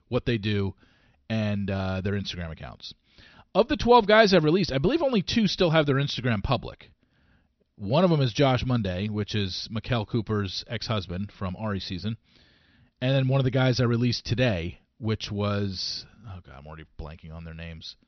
what they do, and uh, their Instagram accounts. Of the 12 guys I've released, I believe only two still have their Instagram public. One of them is Josh Monday, which is Mikel Cooper's ex husband from Ari season. And then one of the guys I released today, which was. Oh, God, I'm already blanking on their names.